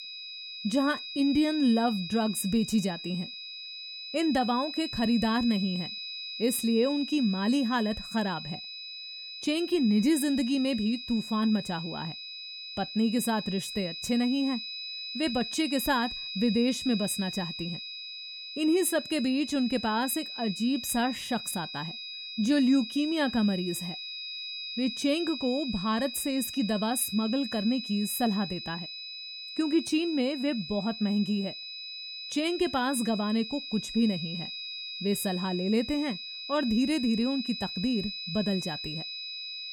जहां Indian love drugs बेची जाती हैं इन दवाओं के खरीदार नहीं हैं, इसलिए उनकी माली हालत खराब है चेंग की निजी जिंदगी में भी तूफान मचा हुआ है पत्नी के साथ रिश्ते अच्छे नहीं हैं। वे बच्चे के साथ विदेश में बसना चाहती हैं इन्हीं सबके बीच उनके पास एक अजीब सा शख्स आता है जो ल्यूकीमिया का मरीज है वे चेंग को भारत से इसकी दवा स्मगल करने की सलाह देता है क्योंकि चीन में वे बहुत महंगी है चेंग के पास गवाने को कुछ भी नहीं है वे सलाह ले लेते हैं और धीरे धीरे उनकी तकदीर बदल जाती है